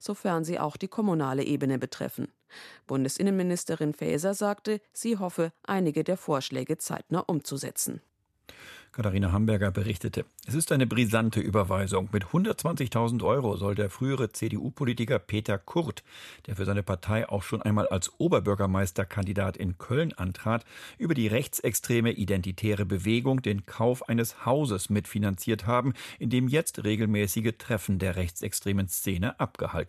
sofern sie auch die kommunale Ebene betreffen. Bundesinnenministerin Faeser sagte, sie hoffe, einige der Vorschläge zeitnah umzusetzen. Katharina Hamburger berichtete. Es ist eine brisante Überweisung. Mit 120.000 Euro soll der frühere CDU-Politiker Peter Kurt, der für seine Partei auch schon einmal als Oberbürgermeisterkandidat in Köln antrat, über die rechtsextreme identitäre Bewegung den Kauf eines Hauses mitfinanziert haben, in dem jetzt regelmäßige Treffen der rechtsextremen Szene